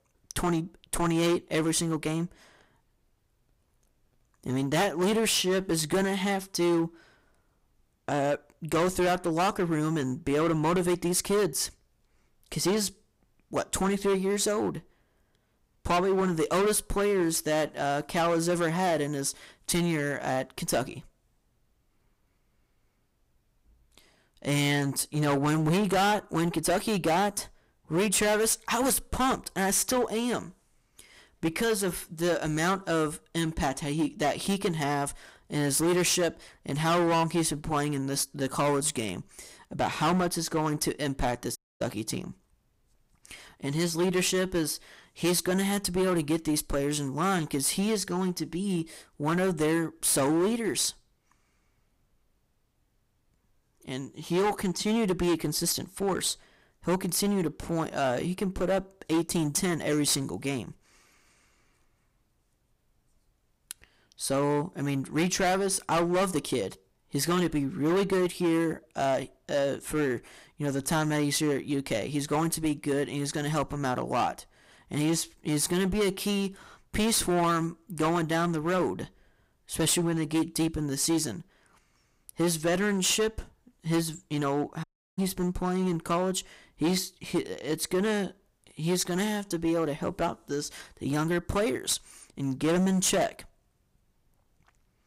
twenty-eight every single game, I mean that leadership is gonna have to uh go throughout the locker room and be able to motivate these kids, cause he's what twenty-three years old probably one of the oldest players that uh, cal has ever had in his tenure at kentucky and you know when we got when kentucky got reed travis i was pumped and i still am because of the amount of impact that he, that he can have in his leadership and how long he's been playing in this the college game about how much is going to impact this kentucky team and his leadership is He's gonna to have to be able to get these players in line because he is going to be one of their sole leaders, and he'll continue to be a consistent force. He'll continue to point. Uh, he can put up eighteen ten every single game. So I mean, Reed Travis, I love the kid. He's going to be really good here. Uh, uh for you know the time that he's here at UK, he's going to be good, and he's going to help him out a lot. And he's he's gonna be a key piece, form going down the road, especially when they get deep in the season. His veteranship, his you know how long he's been playing in college. He's he, it's gonna he's gonna have to be able to help out this, the younger players and get them in check.